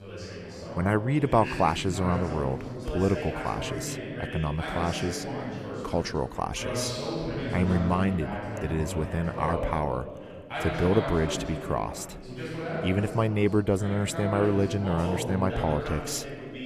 When I read about clashes around the world political clashes, economic clashes, cultural clashes I am reminded that it is within our power to build a bridge to be crossed. Even if my neighbor doesn't understand my religion or understand my politics,